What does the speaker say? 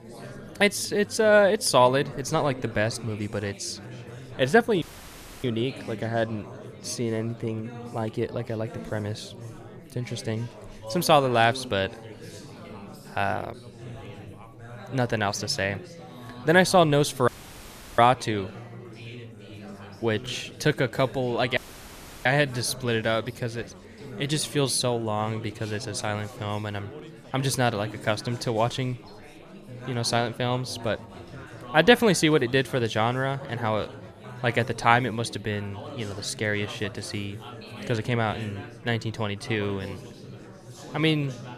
it's it's uh it's solid. It's not like the best movie, but it's it's definitely unique. Like I hadn't seen anything like it. Like I like the premise. It's interesting. Some solid laughs, but uh nothing else to say. Then I saw Nosferatu. Which took a couple. Like I had to split it up because it's. It just feels so long because it's a silent film, and I'm. I'm just not like accustomed to watching. You know silent films, but. I definitely see what it did for the genre and how it. Like at the time, it must have been you know the scariest shit to see. Because it came out in 1922, and. I mean.